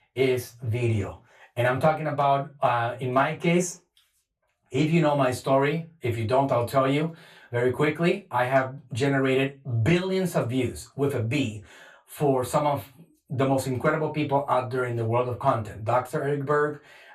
is video and i'm talking about uh, in my case if you know my story if you don't i'll tell you very quickly i have generated billions of views with a b for some of the most incredible people out there in the world of content, Dr. Eric Berg,